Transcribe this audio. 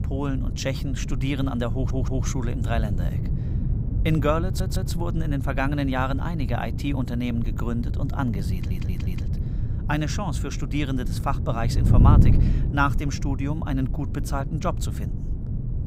Polen und Tschechen studieren an der Hochschule im Dreiländereck. In Görlitz wurden in den vergangenen Jahren einige IT-Unternehmen gegründet und angesiedelt. Eine Chance für Studierende des Fachbereichs Informatik, nach dem Studium einen gut bezahlten Job zu finden.